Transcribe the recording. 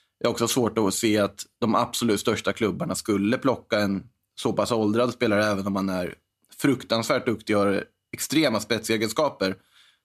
Jag är också svårt att se att de absolut största klubbarna skulle plocka en så pass åldrad spelare, även om man är fruktansvärt duktig och har extrema spetsegenskaper.